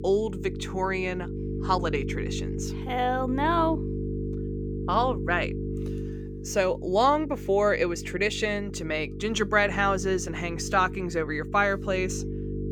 old Victorian holiday traditions? Hell no. All right. So long before it was tradition to make gingerbread houses and hang stockings over your fireplace,